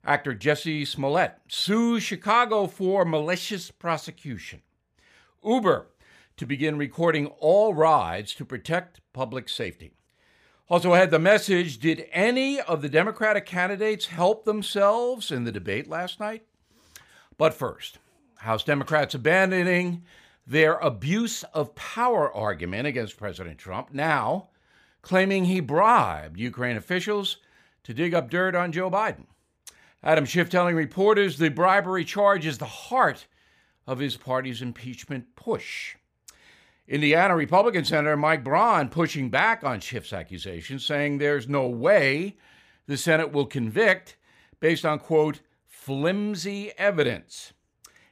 Actor Jesse Smollett sues Chicago for malicious prosecution. Uber. To begin recording all rides to protect public safety. Also, I had the message Did any of the Democratic candidates help themselves in the debate last night? But first, House Democrats abandoning their abuse of power argument against President Trump, now claiming he bribed Ukraine officials to dig up dirt on Joe Biden. Adam Schiff telling reporters the bribery charge is the heart of his party's impeachment push. Indiana Republican Senator Mike Braun pushing back on Schiff's accusations, saying there's no way the Senate will convict based on, quote, flimsy evidence,